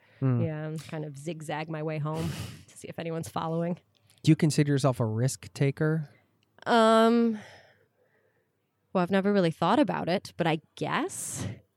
Mm. yeah I'm kind of zigzag my way home to see if anyone's following do you consider yourself a risk taker um well i've never really thought about it but i guess